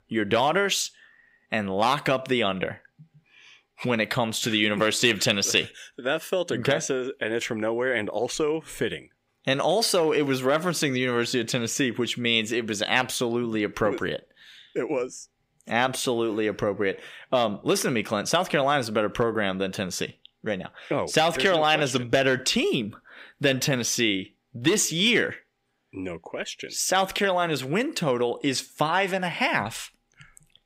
your daughters, and lock up the under when it comes to the University of Tennessee. that felt aggressive, okay. and it's from nowhere, and also fitting. And also, it was referencing the University of Tennessee, which means it was absolutely appropriate. It was. It was. Absolutely appropriate. Um, listen to me, Clint. South Carolina's a better program than Tennessee right now. Oh, South Carolina is no a better team than Tennessee this year. No question. South Carolina's win total is five and a half.